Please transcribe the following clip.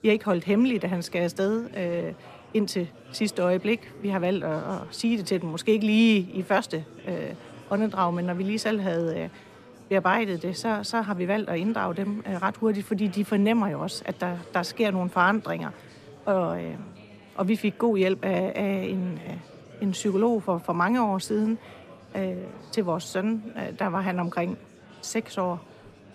vi har ikke holdt hemmeligt, at han skal afsted øh, indtil sidste øjeblik. Vi har valgt at, at sige det til dem, måske ikke lige i første øh, åndedrag, men når vi lige selv havde øh, bearbejdet det, så, så har vi valgt at inddrage dem øh, ret hurtigt, fordi de fornemmer jo også, at der der sker nogle forandringer. Og, øh, og vi fik god hjælp af, af en. Øh, en psykolog for for mange år siden øh, til vores søn øh, der var han omkring 6 år